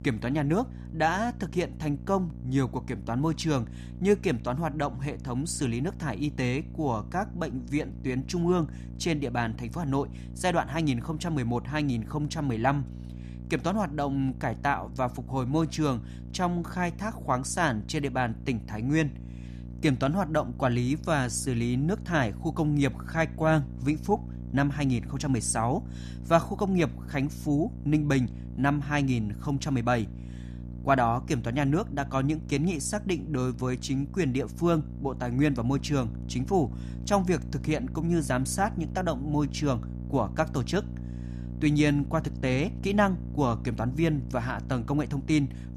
Kiểm toán nhà nước đã thực hiện thành công nhiều cuộc kiểm toán môi trường như kiểm toán hoạt động hệ thống xử lý nước thải y tế của các bệnh viện tuyến trung ương trên địa bàn thành phố Hà Nội giai đoạn 2011-2015, kiểm toán hoạt động cải tạo và phục hồi môi trường trong khai thác khoáng sản trên địa bàn tỉnh Thái Nguyên, kiểm toán hoạt động quản lý và xử lý nước thải khu công nghiệp khai quang, Vĩnh Phúc năm 2016 và khu công nghiệp Khánh Phú, Ninh Bình năm 2017. Qua đó, kiểm toán nhà nước đã có những kiến nghị xác định đối với chính quyền địa phương, Bộ Tài nguyên và Môi trường, chính phủ trong việc thực hiện cũng như giám sát những tác động môi trường của các tổ chức. Tuy nhiên, qua thực tế, kỹ năng của kiểm toán viên và hạ tầng công nghệ thông tin